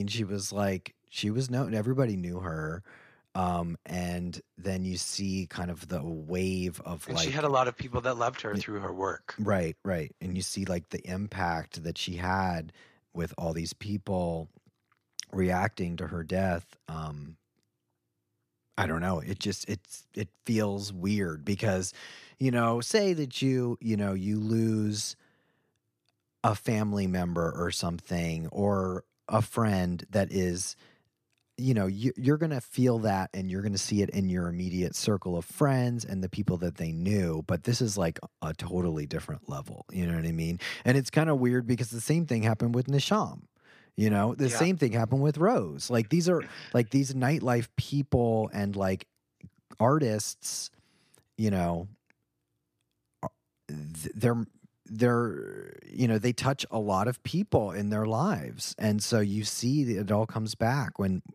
she was like she was known, everybody knew her. Um, and then you see kind of the wave of and like she had a lot of people that loved her it, through her work. Right, right. And you see like the impact that she had with all these people reacting to her death. Um, I don't know. It just it's it feels weird because, you know, say that you, you know, you lose a family member or something, or a friend that is you know you, you're going to feel that and you're going to see it in your immediate circle of friends and the people that they knew but this is like a totally different level you know what i mean and it's kind of weird because the same thing happened with Nisham you know the yeah. same thing happened with Rose like these are like these nightlife people and like artists you know are, th- they're they're you know they touch a lot of people in their lives and so you see that it all comes back when